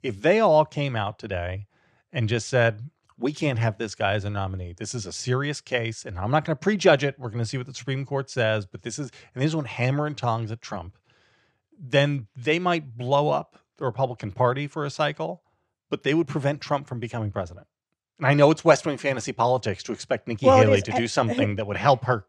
if they all came out today and just said we can't have this guy as a nominee this is a serious case and i'm not going to prejudge it we're going to see what the supreme court says but this is and these won't hammer and tongs at trump then they might blow up the republican party for a cycle but they would prevent trump from becoming president and i know it's west wing fantasy politics to expect nikki well, haley is, I, to do something that would help her